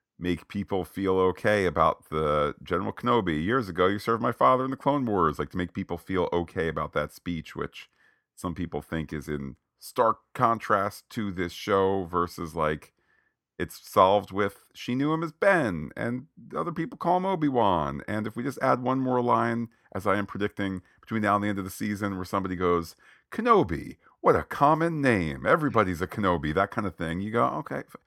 make people feel okay about the General Kenobi. Years ago, you served my father in the Clone Wars, like to make people feel okay about that speech, which some people think is in stark contrast to this show. Versus like it's solved with she knew him as Ben, and other people call him Obi Wan, and if we just add one more line. As I am predicting between now and the end of the season, where somebody goes Kenobi, what a common name! Everybody's a Kenobi, that kind of thing. You go, okay, it,